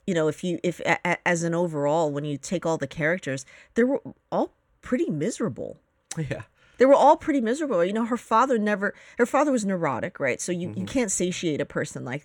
you know if you if as an overall when you take all the characters they were all pretty miserable yeah they were all pretty miserable you know her father never her father was neurotic right so you, mm-hmm. you can't satiate a person like